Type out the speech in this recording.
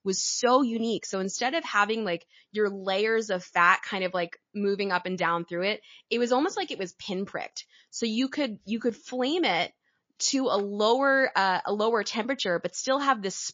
was so unique. So instead of having like your layers of fat kind of like moving up and down through it, it was almost like it was pinpricked. So you could you could flame it to a lower uh, a lower temperature, but still have this